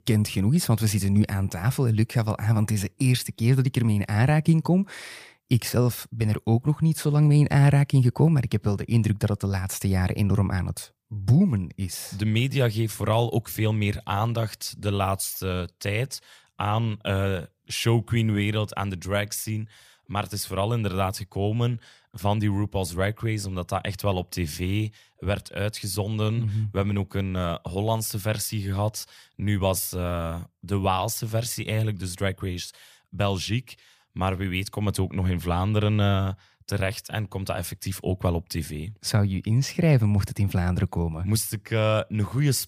genoeg is? Want we zitten nu aan tafel en Luc gaat wel aan, want het is de eerste keer dat ik ermee in aanraking kom. Ik zelf ben er ook nog niet zo lang mee in aanraking gekomen, maar ik heb wel de indruk dat het de laatste jaren enorm aan het boomen is. De media geeft vooral ook veel meer aandacht de laatste tijd aan uh, show Queen Wereld, aan de drag scene. Maar het is vooral inderdaad gekomen van die RuPaul's Drag Race, omdat dat echt wel op tv werd uitgezonden. Mm-hmm. We hebben ook een uh, Hollandse versie gehad. Nu was uh, de Waalse versie eigenlijk, dus Drag Race Belgique. Maar wie weet komt het ook nog in Vlaanderen uh, terecht en komt dat effectief ook wel op tv. Zou je inschrijven mocht het in Vlaanderen komen? Moest ik uh, een goede